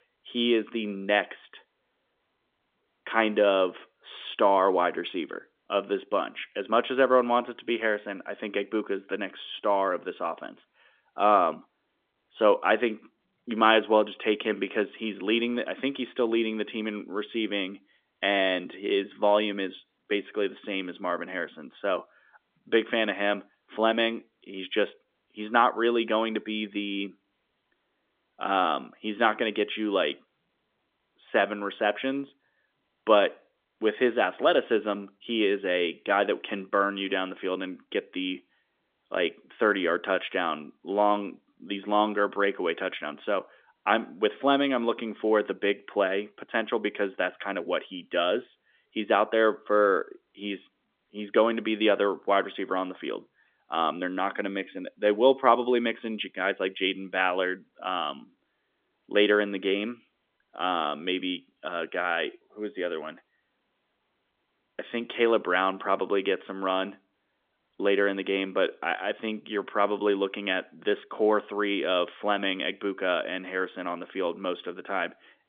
he is the next kind of star wide receiver of this bunch as much as everyone wants it to be harrison i think is the next star of this offense um so I think you might as well just take him because he's leading. The, I think he's still leading the team in receiving, and his volume is basically the same as Marvin Harrison. So big fan of him, Fleming. He's just he's not really going to be the. Um, he's not going to get you like seven receptions, but with his athleticism, he is a guy that can burn you down the field and get the like thirty-yard touchdown long these longer breakaway touchdowns. So I'm with Fleming. I'm looking for the big play potential because that's kind of what he does. He's out there for he's, he's going to be the other wide receiver on the field. Um, they're not going to mix in. They will probably mix in guys like Jaden Ballard um, later in the game. Uh, maybe a guy who was the other one. I think Kayla Brown probably gets some run. Later in the game, but I think you're probably looking at this core three of Fleming, egbuka and Harrison on the field most of the time,